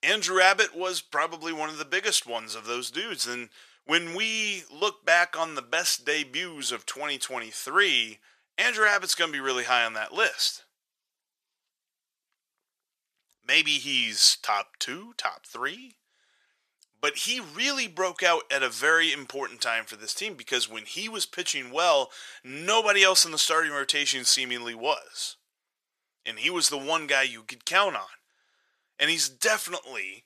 Andrew Abbott was probably one of the biggest ones of those dudes. And when we look back on the best debuts of 2023, Andrew Abbott's going to be really high on that list. Maybe he's top two, top three. But he really broke out at a very important time for this team because when he was pitching well, nobody else in the starting rotation seemingly was. And he was the one guy you could count on and he's definitely